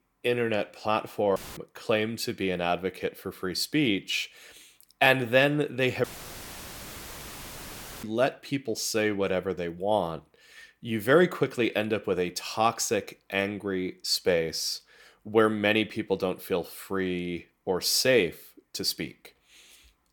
internet platform claimed to be an advocate for free speech, and then they have you let people say whatever they want, you very quickly end up with a toxic, angry space where many people don't feel free or safe to speak.